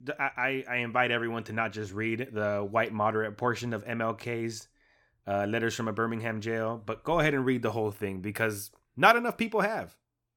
I. I invite everyone to not just read the white moderate portion of MLK's, uh, letters from a Birmingham jail, but go ahead and read the whole thing because not enough people have.